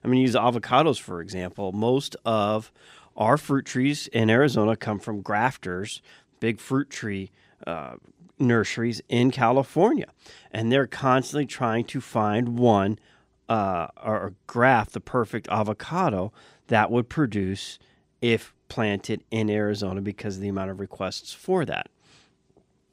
i mean, use avocados for example. most of our fruit trees in arizona come from grafters, big fruit tree uh, nurseries in california. and they're constantly trying to find one uh, or, or graft the perfect avocado. That would produce if planted in Arizona because of the amount of requests for that.